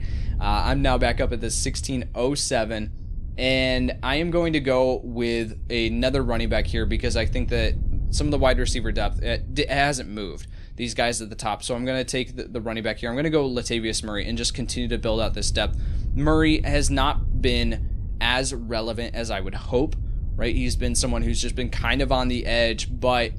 Uh, I'm now back up at the sixteen oh seven. And I am going to go with another running back here because I think that some of the wide receiver depth it hasn't moved these guys at the top. So I'm going to take the, the running back here. I'm going to go Latavius Murray and just continue to build out this depth. Murray has not been as relevant as I would hope, right? He's been someone who's just been kind of on the edge, but.